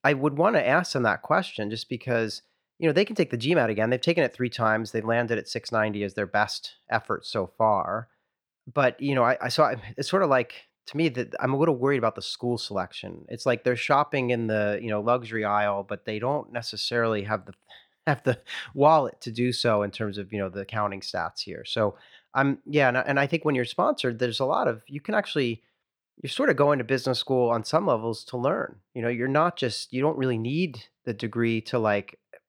I would want to ask them that question just because, you know, they can take the GMAT again. They've taken it three times, they've landed at 690 as their best effort so far. But, you know, I, I saw so I, it's sort of like, to me that I'm a little worried about the school selection. It's like they're shopping in the, you know, luxury aisle, but they don't necessarily have the have the wallet to do so in terms of, you know, the accounting stats here. So, I'm yeah, and I, and I think when you're sponsored, there's a lot of you can actually you're sort of going to business school on some levels to learn. You know, you're not just you don't really need the degree to like